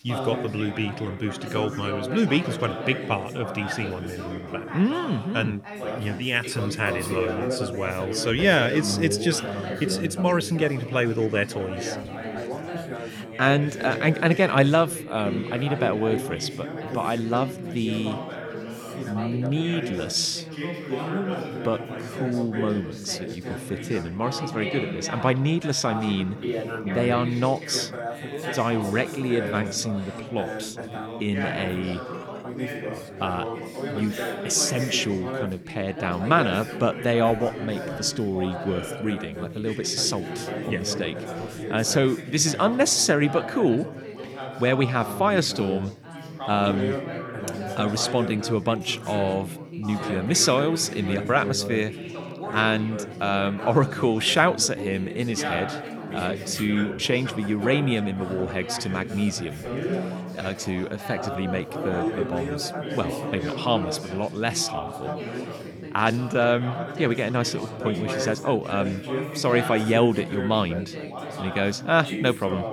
you've got the blue beetle and booster gold moments. blue beetle's quite a big part of dc 1 million, in fact. Mm-hmm. and, you know, the atom's had his moments as well. so, yeah, it's it's just, it's it's morrison getting to play with all their toys. and, uh, and, and again, i love, um, i need a better word for this, but but i love the needless but cool moments that you can fit in and morrison's very good at this and by needless i mean they are not directly advancing the plot in a you uh, essential kind of pared down manner but they are what make the story worth reading like the little bits of salt on yeah. the steak uh, so this is unnecessary but cool where we have firestorm um, uh, responding to a bunch of Nuclear missiles in the upper atmosphere, and um, Oracle shouts at him in his head uh, to change the uranium in the warheads to magnesium uh, to effectively make the, the bombs, well, maybe not harmless, but a lot less harmful. And um, yeah, we get a nice sort of point where she says, Oh, um, sorry if I yelled at your mind. And he goes, Ah, no problem.